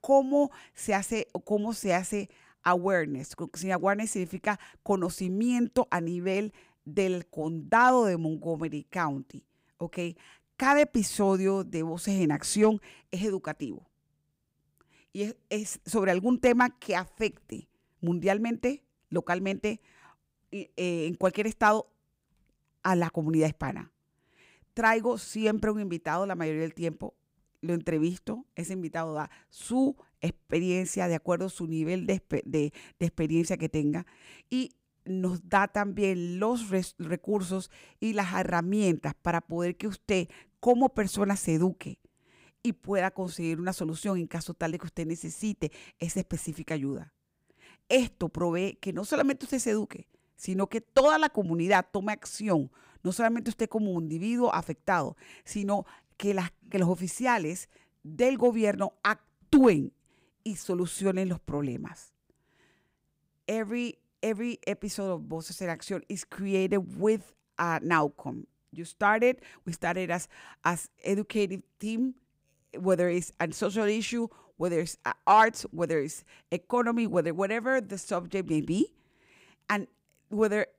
cómo se hace o cómo se hace awareness. Awareness significa conocimiento a nivel del condado de Montgomery County. Okay? Cada episodio de Voces en Acción es educativo. Y es, es sobre algún tema que afecte mundialmente, localmente, en cualquier estado, a la comunidad hispana. Traigo siempre un invitado, la mayoría del tiempo lo entrevisto. Ese invitado da su experiencia de acuerdo a su nivel de, de, de experiencia que tenga. Y nos da también los recursos y las herramientas para poder que usted como persona se eduque y pueda conseguir una solución en caso tal de que usted necesite esa específica ayuda. Esto provee que no solamente usted se eduque, sino que toda la comunidad tome acción, no solamente usted como individuo afectado, sino que, la, que los oficiales del gobierno actúen y solucionen los problemas. Every Every episode of Voces en Acción is created with uh, an outcome. You started. We started as as educated team, whether it's a social issue, whether it's arts, whether it's economy, whether whatever the subject may be, and whether